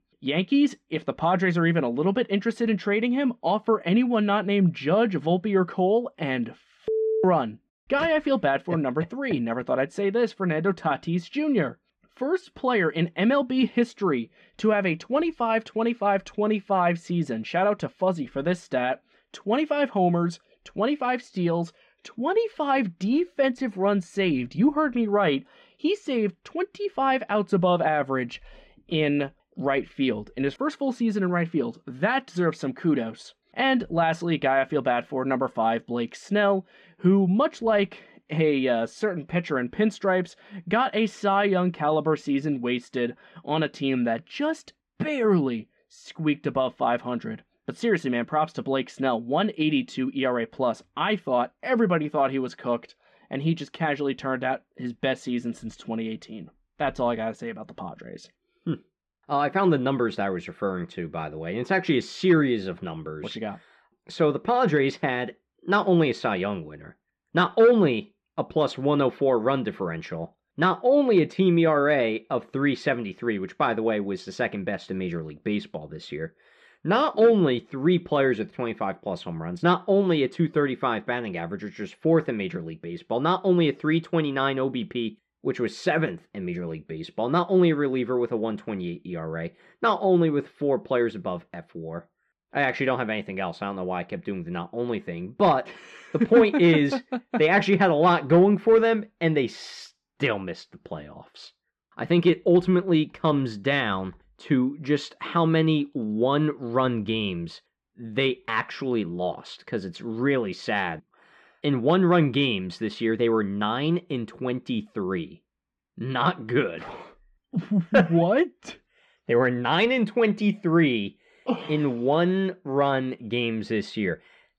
Yankees, if the Padres are even a little bit interested in trading him, offer anyone not named Judge, Volpe, or Cole and f run. Guy I feel bad for, number three. Never thought I'd say this. Fernando Tatis Jr. First player in MLB history to have a 25 25 25 season. Shout out to Fuzzy for this stat. 25 homers, 25 steals. 25 defensive runs saved. You heard me right. He saved 25 outs above average in right field in his first full season in right field. That deserves some kudos. And lastly, guy, I feel bad for number 5 Blake Snell, who much like a uh, certain pitcher in pinstripes, got a Cy Young caliber season wasted on a team that just barely squeaked above 500. But seriously, man, props to Blake Snell, 182 ERA. plus. I thought, everybody thought he was cooked, and he just casually turned out his best season since 2018. That's all I got to say about the Padres. Oh, hmm. uh, I found the numbers that I was referring to, by the way, and it's actually a series of numbers. What you got? So the Padres had not only a Cy Young winner, not only a plus 104 run differential, not only a team ERA of 373, which, by the way, was the second best in Major League Baseball this year not only three players with 25 plus home runs not only a 235 batting average which was fourth in major league baseball not only a 329 obp which was seventh in major league baseball not only a reliever with a 128 era not only with four players above f4 i actually don't have anything else i don't know why i kept doing the not only thing but the point is they actually had a lot going for them and they still missed the playoffs i think it ultimately comes down to just how many one-run games they actually lost because it's really sad in one-run games this year they were 9 in 23 not good what they were 9 and 23 in one-run games this year